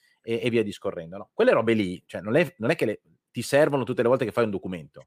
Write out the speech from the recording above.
e, e via discorrendo. No? Quelle robe lì, cioè, non è, non è che le, ti servono tutte le volte che fai un documento